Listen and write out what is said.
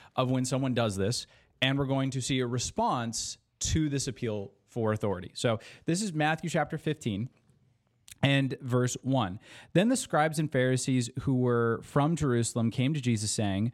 of when someone does this and we're going to see a response to this appeal for authority so this is Matthew chapter 15 and verse 1 Then the scribes and Pharisees who were from Jerusalem came to Jesus saying